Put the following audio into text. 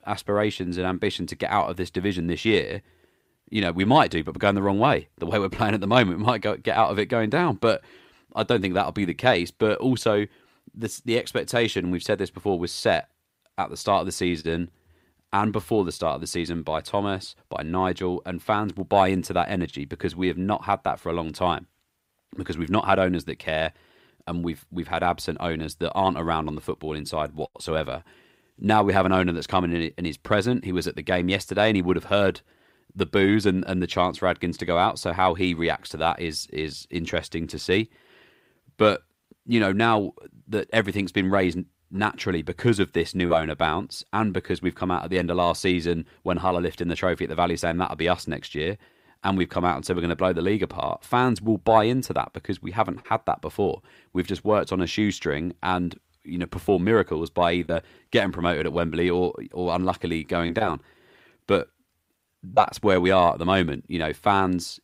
aspirations and ambition to get out of this division this year, you know we might do, but we're going the wrong way. The way we're playing at the moment, we might go, get out of it going down. But I don't think that'll be the case. But also the the expectation we've said this before was set at the start of the season and before the start of the season by Thomas, by Nigel, and fans will buy into that energy because we have not had that for a long time. Because we've not had owners that care and we've we've had absent owners that aren't around on the football inside whatsoever. Now we have an owner that's coming in and he's present. He was at the game yesterday and he would have heard the boos and, and the chance for Adkins to go out. So how he reacts to that is is interesting to see. But, you know, now that everything's been raised... Naturally, because of this new owner bounce, and because we've come out at the end of last season when Hull are lifting the trophy at the Valley, saying that'll be us next year, and we've come out and said we're going to blow the league apart, fans will buy into that because we haven't had that before. We've just worked on a shoestring and you know performed miracles by either getting promoted at Wembley or or unluckily going down. But that's where we are at the moment. You know, fans